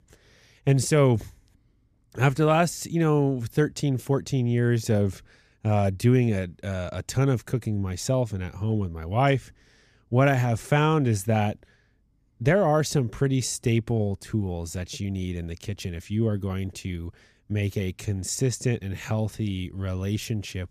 And so, after the last, you know, 13, 14 years of uh, doing a, uh, a ton of cooking myself and at home with my wife, what I have found is that there are some pretty staple tools that you need in the kitchen if you are going to make a consistent and healthy relationship